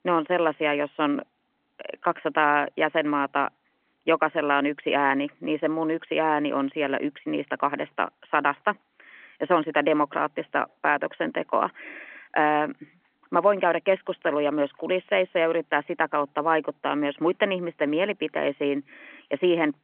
ne on sellaisia, jos on 200 jäsenmaata Jokaisella on yksi ääni, niin se mun yksi ääni on siellä yksi niistä kahdesta sadasta ja se on sitä demokraattista päätöksentekoa. Öö, mä voin käydä keskusteluja myös kulisseissa ja yrittää sitä kautta vaikuttaa myös muiden ihmisten mielipiteisiin ja siihen,